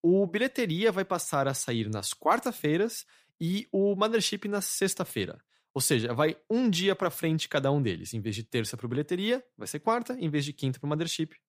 o Bilheteria vai passar a sair nas quartas-feiras e o Mothership na sexta-feira. Ou seja, vai um dia para frente cada um deles. Em vez de terça para o Bilheteria, vai ser quarta, em vez de quinta para o Mothership,